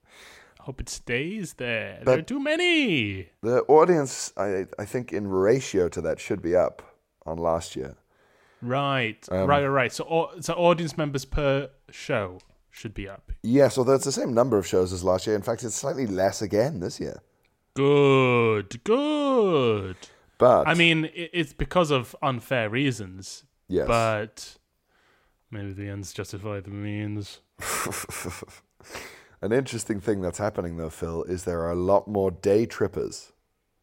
I hope it stays there. But there are too many. The audience, I I think in ratio to that should be up on last year. Right. Um, right, right, right. So so audience members per show should be up. Yes, although it's the same number of shows as last year. In fact, it's slightly less again this year. Good, good. But. I mean, it's because of unfair reasons. Yes. But maybe the ends justify the means. An interesting thing that's happening, though, Phil, is there are a lot more day trippers.